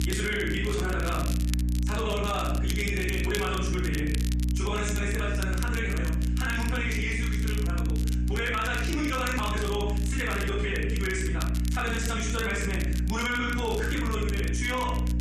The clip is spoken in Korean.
예수를 믿고 전하다가. 사도바울과 그 유대인들에게 돌에 맞아 죽을 때에 죽어가는 순간에 스테반 집사는 하늘을 향하여 하나님 우편에 계신 예수 그리스도를 바라보고 돌에 맞아 힘을 잃어가는 가운데서도 스테반은 이렇게 기도했습니다 사도행전 7장 60절의 말씀에 무릎을 꿇고 크게 불러 이르되 주여